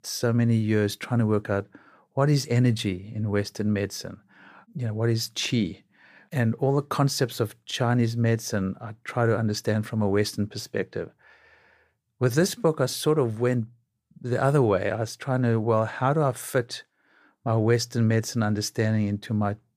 so many years trying to work out what is energy in Western medicine? You know, what is qi? And all the concepts of Chinese medicine I try to understand from a Western perspective. With this book I sort of went the other way. I was trying to, well, how do I fit my Western medicine understanding into my,